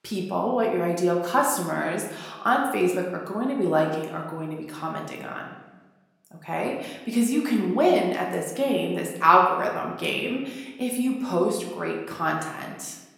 people what your ideal customers on facebook are going to be liking are going to be commenting on okay because you can win at this game this algorithm game if you post great content